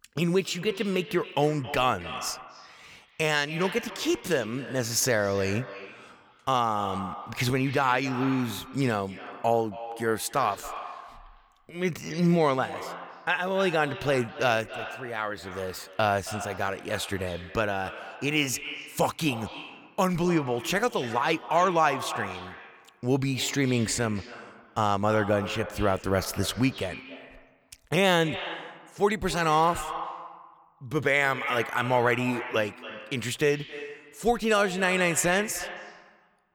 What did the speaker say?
in which you get to make your own guns and you don't get to keep them necessarily um, because when you die you lose you know all your stuff it's, more or less I've only gotten to play uh, like three hours of this uh, since I got it yesterday, but uh, it is fucking unbelievable. Check out the li- our live stream. We'll be streaming some um, other gunship throughout the rest of this weekend, and forty percent off. Bam! Like I'm already like interested. Fourteen dollars and ninety nine cents.